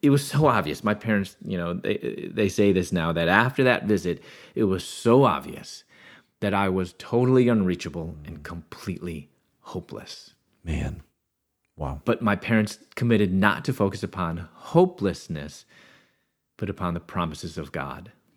it was so obvious. My parents, you know, they, they say this now that after that visit, it was so obvious that I was totally unreachable and completely hopeless man wow. but my parents committed not to focus upon hopelessness but upon the promises of god